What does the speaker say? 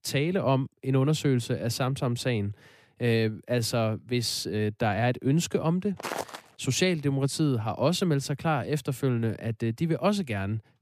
tale om en undersøgelse af Samsam-sagen. Øh, altså, hvis øh, der er et ønske om det. Socialdemokratiet har også meldt sig klar efterfølgende, at de vil også gerne